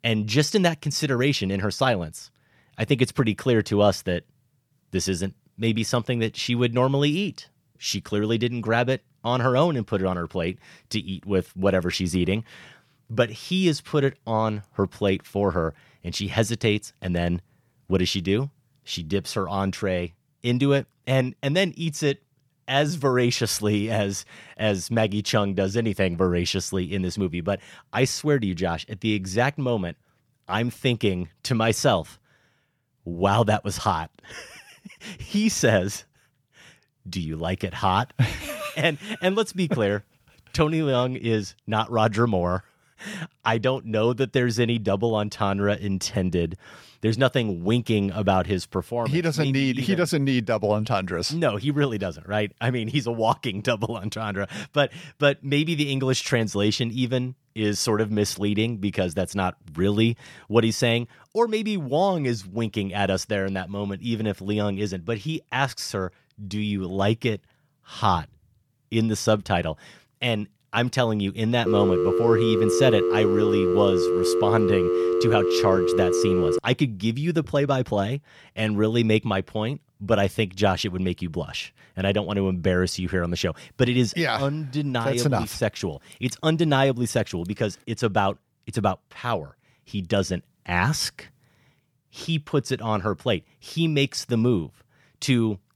and just in that consideration in her silence i think it's pretty clear to us that this isn't maybe something that she would normally eat she clearly didn't grab it on her own and put it on her plate to eat with whatever she's eating but he has put it on her plate for her and she hesitates and then what does she do she dips her entree into it and and then eats it as voraciously as as Maggie Chung does anything voraciously in this movie but i swear to you Josh at the exact moment i'm thinking to myself wow that was hot he says do you like it hot And, and let's be clear, Tony Leung is not Roger Moore. I don't know that there's any double entendre intended. There's nothing winking about his performance. He doesn't maybe need even, he doesn't need double entendres. No, he really doesn't. Right? I mean, he's a walking double entendre. But but maybe the English translation even is sort of misleading because that's not really what he's saying. Or maybe Wong is winking at us there in that moment, even if Leung isn't. But he asks her, "Do you like it hot?" in the subtitle. And I'm telling you in that moment before he even said it I really was responding to how charged that scene was. I could give you the play by play and really make my point, but I think Josh it would make you blush and I don't want to embarrass you here on the show. But it is yeah, undeniably sexual. It's undeniably sexual because it's about it's about power. He doesn't ask. He puts it on her plate. He makes the move to